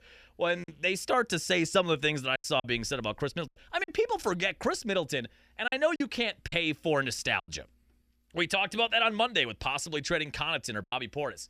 when they start to say some of the things that I saw being said about Chris Middleton, I mean people forget Chris Middleton, and I know you can't pay for nostalgia. We talked about that on Monday with possibly Trading Connaughton or Bobby Portis.